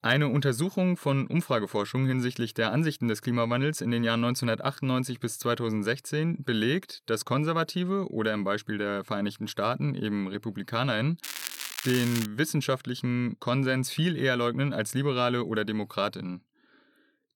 Eine Untersuchung von Umfrageforschung hinsichtlich der Ansichten des Klimawandels in den Jahren 1998 bis 2016 belegt, dass Konservative oder im Beispiel der Vereinigten Staaten, eben Republikanerinnen, den wissenschaftlichen Konsens viel eher leugnen als Liberale oder Demokratinnen.